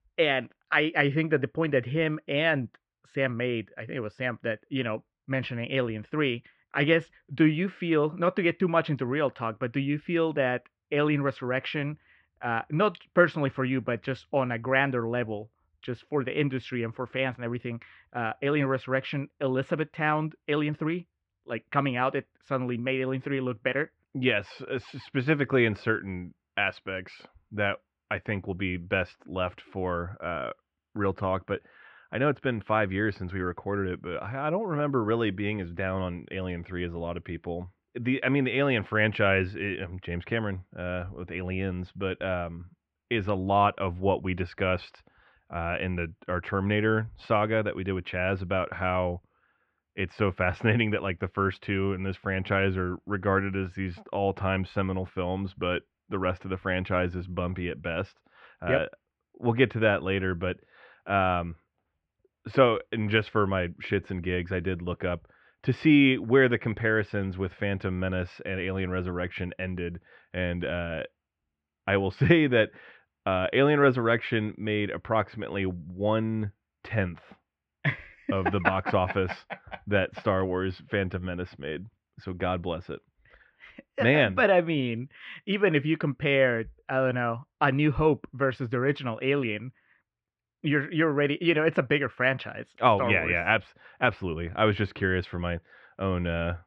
and I I think that the point that him and Sam made, I think it was Sam that you know mentioning Alien Three. I guess do you feel not to get too much into real talk, but do you feel that Alien Resurrection? Uh, not personally for you, but just on a grander level, just for the industry and for fans and everything. Uh, Alien Resurrection, Elizabeth Town, Alien Three, like coming out, it suddenly made Alien Three look better. Yes, uh, specifically in certain aspects that I think will be best left for uh, real talk. But I know it's been five years since we recorded it, but I don't remember really being as down on Alien Three as a lot of people. The, I mean, the alien franchise, it, James Cameron uh, with aliens, but um, is a lot of what we discussed uh, in the, our Terminator saga that we did with Chaz about how it's so fascinating that, like, the first two in this franchise are regarded as these all time seminal films, but the rest of the franchise is bumpy at best. Yep. Uh, we'll get to that later, but um, so, and just for my shits and gigs, I did look up. To see where the comparisons with Phantom Menace and Alien Resurrection ended. And uh, I will say that uh, Alien Resurrection made approximately one tenth of the box office that Star Wars Phantom Menace made. So God bless it. Man. But I mean, even if you compare, I don't know, A New Hope versus the original Alien you're you're ready you know it's a bigger franchise oh Star yeah Wars. yeah abs- absolutely i was just curious for my own uh